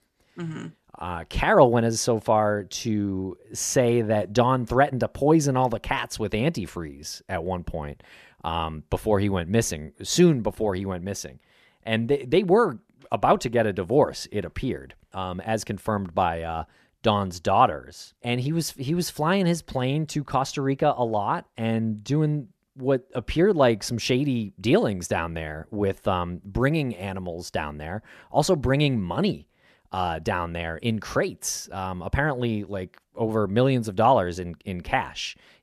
Mm-hmm. Uh, Carol went as so far to say that Don threatened to poison all the cats with antifreeze at one point um, before he went missing. Soon before he went missing, and they they were about to get a divorce. It appeared, um, as confirmed by. Uh, Don's daughters, and he was he was flying his plane to Costa Rica a lot, and doing what appeared like some shady dealings down there with um, bringing animals down there, also bringing money uh, down there in crates. Um, apparently, like over millions of dollars in in cash,